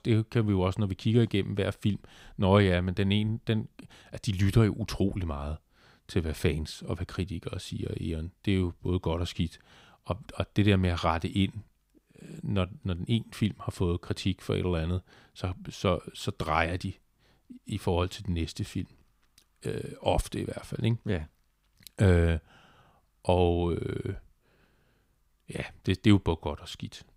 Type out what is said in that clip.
Det kan vi jo også når vi kigger igennem hver film. Når jeg er, men den ene, den, at de lytter jo utrolig meget til hvad fans og hvad kritikere og siger. Eon, det er jo både godt og skidt. Og, og det der med at rette ind. Når, når den ene film har fået kritik for et eller andet, så, så, så drejer de i forhold til den næste film øh, ofte i hvert fald, ikke? Ja. Øh, og øh, ja, det, det er jo både godt og skidt,